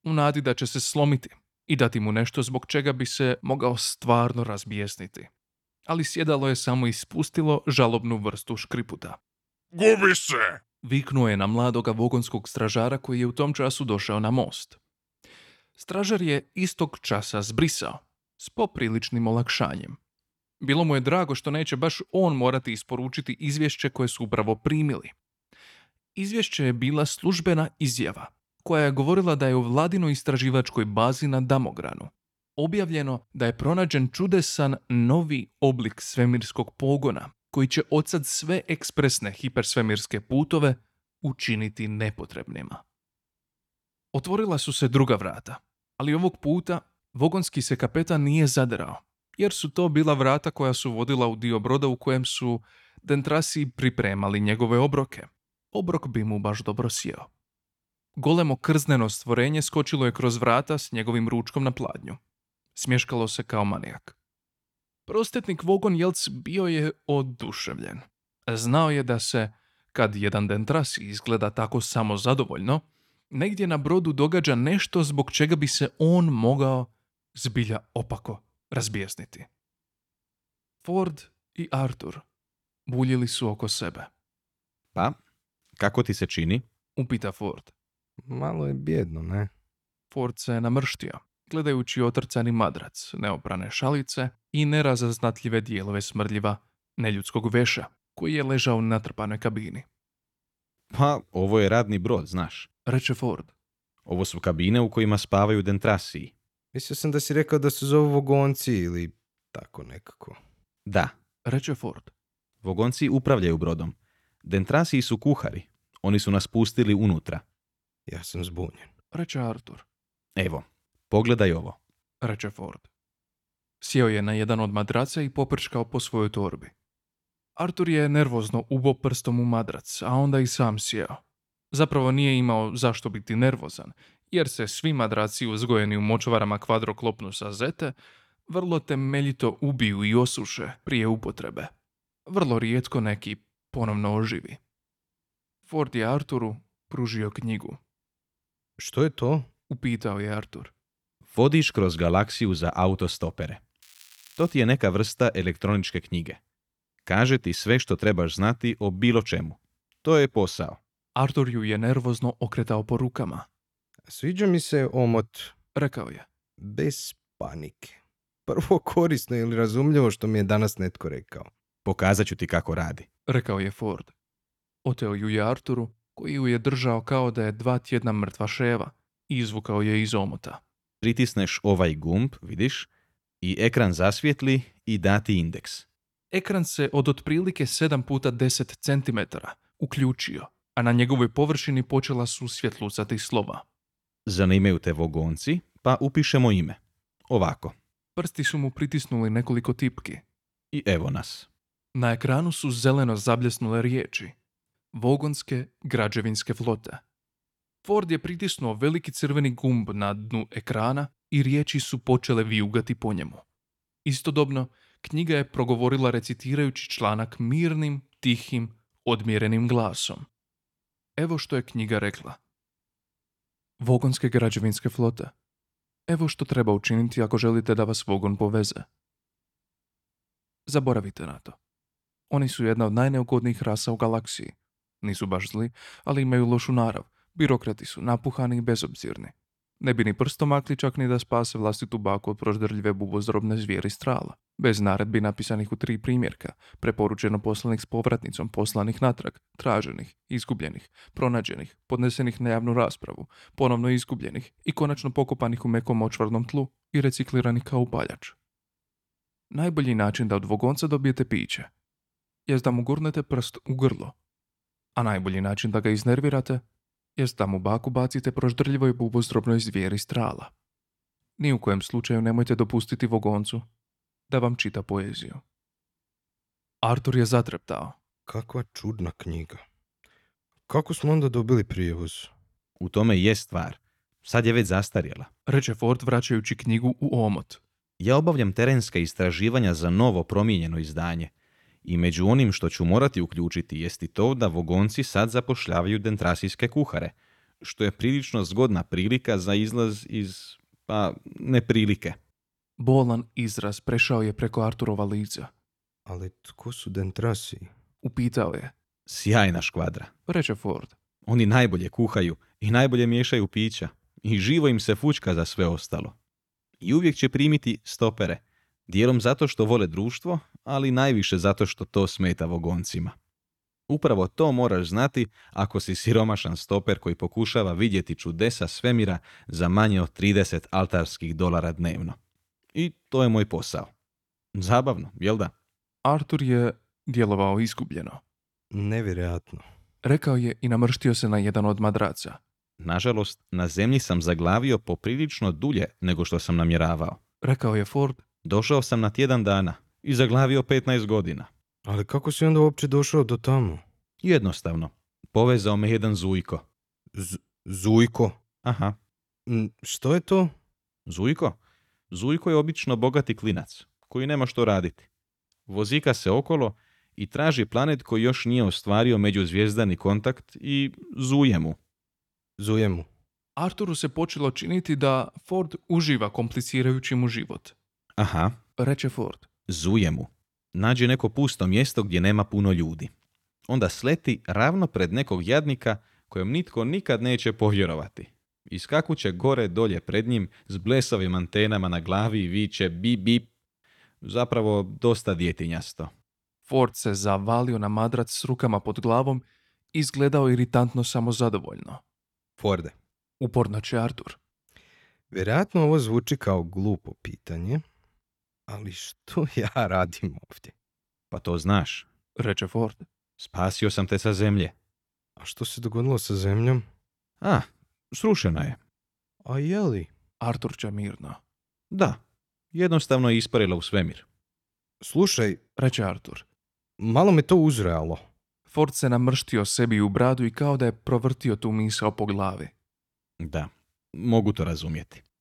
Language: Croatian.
u nadi da će se slomiti i dati mu nešto zbog čega bi se mogao stvarno razbijesniti. Ali sjedalo je samo ispustilo žalobnu vrstu škriputa. Gubi se! viknuo je na mladoga vogonskog stražara koji je u tom času došao na most. Stražar je istog časa zbrisao, s popriličnim olakšanjem. Bilo mu je drago što neće baš on morati isporučiti izvješće koje su upravo primili. Izvješće je bila službena izjava koja je govorila da je u vladinoj istraživačkoj bazi na Damogranu objavljeno da je pronađen čudesan novi oblik svemirskog pogona koji će odsad sve ekspresne hipersvemirske putove učiniti nepotrebnima. Otvorila su se druga vrata, ali ovog puta vogonski se kapeta nije zadrao, jer su to bila vrata koja su vodila u dio broda u kojem su dentrasi pripremali njegove obroke. Obrok bi mu baš dobro sjeo. Golemo krzneno stvorenje skočilo je kroz vrata s njegovim ručkom na pladnju. Smješkalo se kao manijak. Prostetnik Vogon Jelc bio je oduševljen. Znao je da se, kad jedan tras izgleda tako samo zadovoljno, negdje na brodu događa nešto zbog čega bi se on mogao zbilja opako razbijesniti. Ford i Artur buljili su oko sebe. Pa, kako ti se čini? Upita Ford. Malo je bjedno, ne? Ford se je namrštio, gledajući otrcani madrac, neoprane šalice, i nerazaznatljive dijelove smrljiva, neljudskog veša, koji je ležao na trpanoj kabini. Pa, ovo je radni brod, znaš. Reče Ford. Ovo su kabine u kojima spavaju dentrasiji. Mislio sam da si rekao da su zovu vogonci ili tako nekako. Da. Reče Ford. Vogonci upravljaju brodom. Dentrasiji su kuhari. Oni su nas pustili unutra. Ja sam zbunjen. Reče Arthur. Evo, pogledaj ovo. Reče Ford. Sjeo je na jedan od madraca i poprškao po svojoj torbi. Artur je nervozno ubo prstom u madrac, a onda i sam sjeo. Zapravo nije imao zašto biti nervozan, jer se svi madraci uzgojeni u močvarama kvadroklopnu sa zete vrlo temeljito ubiju i osuše prije upotrebe. Vrlo rijetko neki ponovno oživi. Ford je Arturu pružio knjigu. Što je to? Upitao je Artur. Vodiš kroz galaksiju za autostopere. To ti je neka vrsta elektroničke knjige. Kaže ti sve što trebaš znati o bilo čemu. To je posao. Artur ju je nervozno okretao po rukama. Sviđa mi se omot, rekao je. Bez panike. Prvo korisno ili razumljivo što mi je danas netko rekao. Pokazat ću ti kako radi, rekao je Ford. Oteo ju je Arturu, koji ju je držao kao da je dva tjedna mrtva ševa, izvukao je iz omota. Pritisneš ovaj gumb, vidiš, i ekran zasvjetli i dati indeks. Ekran se od otprilike 7 puta 10 cm uključio, a na njegovoj površini počela su svjetlucati slova. Zanimaju te vogonci, pa upišemo ime. Ovako. Prsti su mu pritisnuli nekoliko tipki. I evo nas. Na ekranu su zeleno zabljesnule riječi. Vogonske građevinske flote. Ford je pritisnuo veliki crveni gumb na dnu ekrana i riječi su počele vijugati po njemu. Istodobno, knjiga je progovorila recitirajući članak mirnim, tihim, odmjerenim glasom. Evo što je knjiga rekla. Vogonske građevinske flote. Evo što treba učiniti ako želite da vas vogon poveze. Zaboravite na to. Oni su jedna od najneugodnijih rasa u galaksiji. Nisu baš zli, ali imaju lošu narav. Birokrati su napuhani i bezobzirni ne bi ni prstom makli čak ni da spase vlastitu baku od proždrljive bubozdrobne zvijeri strala. Bez naredbi napisanih u tri primjerka, preporučeno poslanih s povratnicom, poslanih natrag, traženih, izgubljenih, pronađenih, podnesenih na javnu raspravu, ponovno izgubljenih i konačno pokopanih u mekom očvarnom tlu i recikliranih kao upaljač. Najbolji način da od vogonca dobijete piće je da mu gurnete prst u grlo, a najbolji način da ga iznervirate jer tam u baku bacite proždrljivoj bubu zdrobnoj zvijeri strala. Ni u kojem slučaju nemojte dopustiti vogoncu da vam čita poeziju. Artur je zatreptao. Kakva čudna knjiga. Kako smo onda dobili prijevoz? U tome je stvar. Sad je već zastarjela. Reče Ford vraćajući knjigu u omot. Ja obavljam terenske istraživanja za novo promijenjeno izdanje. I među onim što ću morati uključiti jest i to da vogonci sad zapošljavaju dentrasijske kuhare, što je prilično zgodna prilika za izlaz iz, pa, neprilike. Bolan izraz prešao je preko Arturova lica. Ali tko su dentrasi? Upitao je. Sjajna škvadra. Reče Ford. Oni najbolje kuhaju i najbolje miješaju pića. I živo im se fučka za sve ostalo. I uvijek će primiti stopere. Dijelom zato što vole društvo, ali najviše zato što to smeta vogoncima. Upravo to moraš znati ako si siromašan stoper koji pokušava vidjeti čudesa svemira za manje od 30 altarskih dolara dnevno. I to je moj posao. Zabavno, jel da? Artur je djelovao izgubljeno. Nevjerojatno. Rekao je i namrštio se na jedan od madraca. Nažalost, na zemlji sam zaglavio poprilično dulje nego što sam namjeravao. Rekao je Ford. Došao sam na tjedan dana, i zaglavio petnaest godina. Ali kako si onda uopće došao do tamo? Jednostavno. Povezao me jedan Zujko. Z- zujko? Aha. M- što je to? Zujko? Zujko je obično bogati klinac, koji nema što raditi. Vozika se okolo i traži planet koji još nije ostvario međuzvjezdani kontakt i zujemu. mu. mu. Zujem. Arturu se počelo činiti da Ford uživa komplicirajući mu život. Aha. Reče Ford. Zujemu. mu. Nađe neko pusto mjesto gdje nema puno ljudi. Onda sleti ravno pred nekog jadnika kojem nitko nikad neće povjerovati. Iskakuće gore dolje pred njim s blesovim antenama na glavi i viće bi bip Zapravo dosta djetinjasto. Ford se zavalio na madrac s rukama pod glavom i izgledao iritantno samozadovoljno. Forde. Uporno će Artur. Vjerojatno ovo zvuči kao glupo pitanje, ali što ja radim ovdje? Pa to znaš, reče Ford. Spasio sam te sa zemlje. A što se dogodilo sa zemljom? Ah, srušena je. A je Artur će mirno. Da, jednostavno je isparila u svemir. Slušaj, reče Artur. Malo me to uzrealo. Ford se namrštio sebi u bradu i kao da je provrtio tu misao po glavi. Da, mogu to razumjeti.